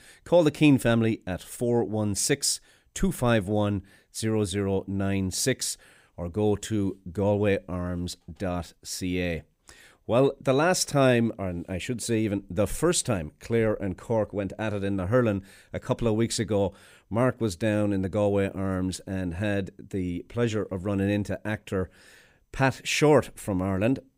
call the Keane family at 416. 416- 2510096 or go to galwayarms.ca well the last time or i should say even the first time Clare and cork went at it in the hurling a couple of weeks ago mark was down in the galway arms and had the pleasure of running into actor pat short from ireland